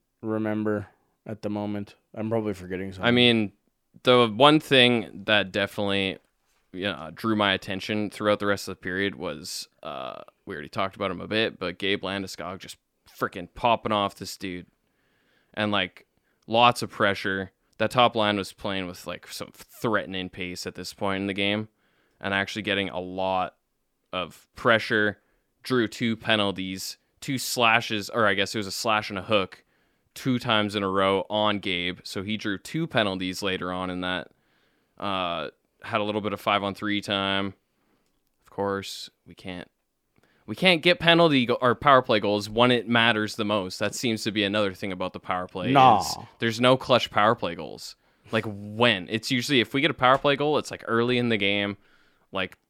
remember at the moment. I'm probably forgetting something. I mean, the one thing that definitely yeah, drew my attention throughout the rest of the period was, uh, we already talked about him a bit, but Gabe Landeskog just freaking popping off this dude and like lots of pressure. That top line was playing with like some threatening pace at this point in the game and actually getting a lot of pressure. Drew two penalties, two slashes, or I guess it was a slash and a hook two times in a row on Gabe. So he drew two penalties later on in that, uh, had a little bit of 5 on 3 time. Of course, we can't we can't get penalty go- or power play goals when it matters the most. That seems to be another thing about the power play. Nah. There's no clutch power play goals. Like when it's usually if we get a power play goal, it's like early in the game, like